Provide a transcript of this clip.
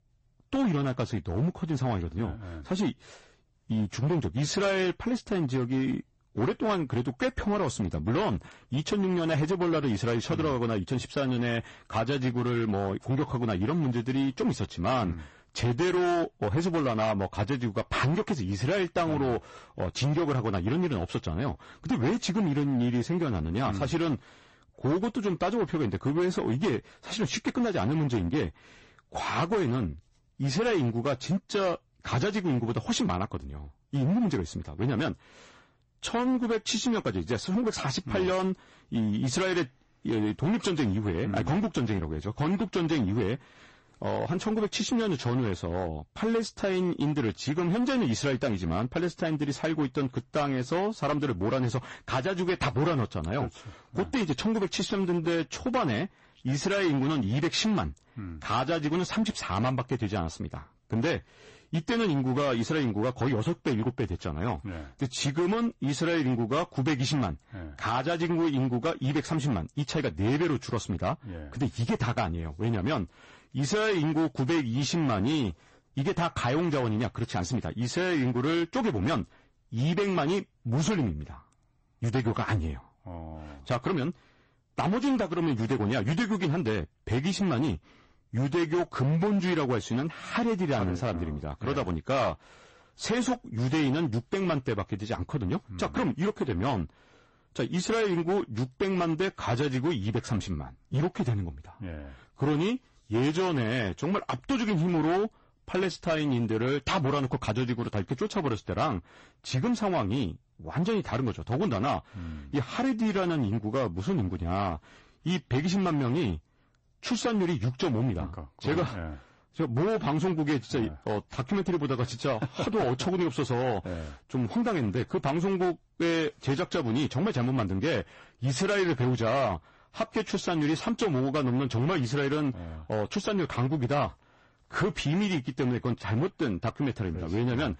또 일어날 가능성이 너무 커진 상황이거든요. 사실 이 중동적 이스라엘 팔레스타인 지역이 오랫동안 그래도 꽤 평화로웠습니다. 물론 2006년에 헤즈볼라를 이스라엘 쳐들어가거나 2014년에 가자 지구를 뭐 공격하거나 이런 문제들이 좀 있었지만 음. 제대로, 어, 해수볼라나, 뭐, 가자지구가 반격해서 이스라엘 땅으로, 어, 진격을 하거나 이런 일은 없었잖아요. 근데 왜 지금 이런 일이 생겨났느냐. 음. 사실은, 그것도 좀 따져볼 필요가 있는데, 그 외에서, 이게 사실은 쉽게 끝나지 않을 문제인 게, 과거에는 이스라엘 인구가 진짜 가자지구 인구보다 훨씬 많았거든요. 이 인구 문제가 있습니다. 왜냐면, 하 1970년까지, 이제 1948년 음. 이 이스라엘의 독립전쟁 이후에, 음. 아니, 건국전쟁이라고 해야죠. 건국전쟁 이후에, 어한 1970년 전후에서 팔레스타인인들을 지금 현재는 이스라엘 땅이지만 팔레스타인들이 살고 있던 그 땅에서 사람들을 몰아내서 가자 지구에 다 몰아넣었잖아요. 그때 그 네. 이제 1 9 7 3년대 초반에 이스라엘 인구는 210만. 음. 가자 지구는 34만밖에 되지 않았습니다. 근데 이때는 인구가 이스라엘 인구가 거의 6배, 7배 됐잖아요. 네. 근데 지금은 이스라엘 인구가 920만. 네. 가자 지구 인구가 230만. 이 차이가 4 배로 줄었습니다. 네. 근데 이게 다가 아니에요. 왜냐면 이스라엘 인구 (920만이) 이게 다 가용자원이냐 그렇지 않습니다 이스라엘 인구를 쪼개보면 (200만이) 무슬림입니다 유대교가 아니에요 어. 자 그러면 나머지는 다 그러면 유대고냐 유대교긴 한데 (120만이) 유대교 근본주의라고 할수 있는 하레디라는 아, 음. 사람들입니다 그러다 네. 보니까 세속 유대인은 (600만대) 밖에 되지 않거든요 음. 자 그럼 이렇게 되면 자 이스라엘 인구 (600만대) 가자지구 (230만) 이렇게 되는 겁니다 네. 그러니 예전에 정말 압도적인 힘으로 팔레스타인인들을 다 몰아넣고 가저직으로다 이렇게 쫓아버렸을 때랑 지금 상황이 완전히 다른 거죠 더군다나 음. 이 하레디라는 인구가 무슨 인구냐 이 (120만 명이) 출산율이 (6.5입니다) 그러니까, 제가 네. 제가 모 방송국에 진짜 네. 어, 다큐멘터리 보다가 진짜 하도 어처구니 가 없어서 네. 좀 황당했는데 그 방송국의 제작자분이 정말 잘못 만든 게 이스라엘을 배우자 합계 출산율이 (3.5가) 넘는 정말 이스라엘은 예. 어~ 출산율 강국이다 그 비밀이 있기 때문에 그건 잘못된 다큐멘터리입니다 왜냐하면